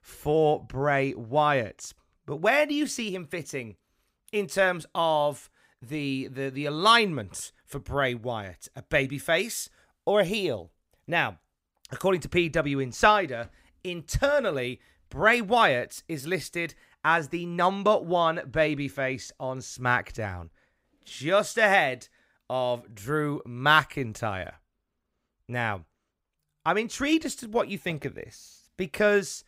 for Bray Wyatt. But where do you see him fitting in terms of the the, the alignment for Bray Wyatt? A babyface or a heel? Now, according to PW Insider, internally. Bray Wyatt is listed as the number one babyface on SmackDown. Just ahead of Drew McIntyre. Now, I'm intrigued as to what you think of this. Because